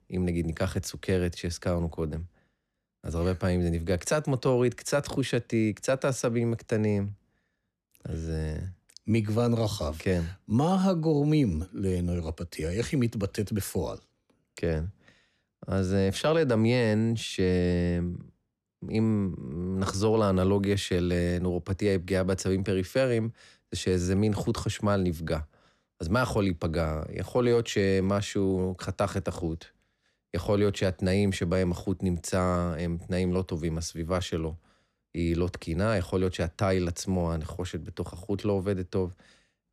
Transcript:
אם נגיד ניקח את סוכרת שהזכרנו קודם. אז הרבה פעמים זה נפגע קצת מוטורית, קצת תחושתי, קצת העשבים הקטנים. אז... מגוון רחב. כן. מה הגורמים לנוירופתיה? איך היא מתבטאת בפועל? כן. אז אפשר לדמיין ש... אם נחזור לאנלוגיה של נאורופתיה, היא פגיעה בעצבים פריפריים, זה שאיזה מין חוט חשמל נפגע. אז מה יכול להיפגע? יכול להיות שמשהו חתך את החוט, יכול להיות שהתנאים שבהם החוט נמצא הם תנאים לא טובים, הסביבה שלו היא לא תקינה, יכול להיות שהתיל עצמו, הנחושת בתוך החוט לא עובדת טוב.